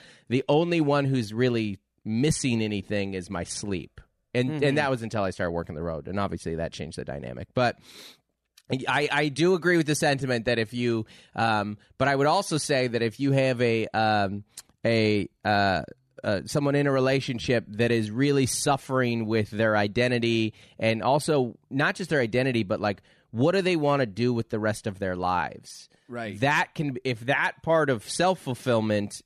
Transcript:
The only one who's really missing anything is my sleep, and mm-hmm. and that was until I started working the road, and obviously that changed the dynamic. But I I do agree with the sentiment that if you, um, but I would also say that if you have a um, a uh, uh, someone in a relationship that is really suffering with their identity, and also not just their identity, but like what do they want to do with the rest of their lives? Right, that can if that part of self fulfillment